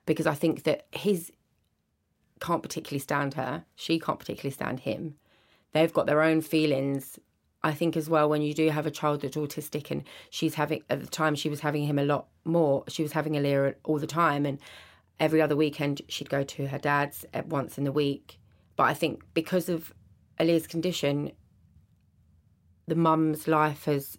because I think that his can't particularly stand her. She can't particularly stand him. They've got their own feelings. I think, as well, when you do have a child that's autistic and she's having, at the time, she was having him a lot more, she was having Aaliyah all the time. And every other weekend, she'd go to her dad's at once in the week. But I think because of Elia's condition, the mum's life has,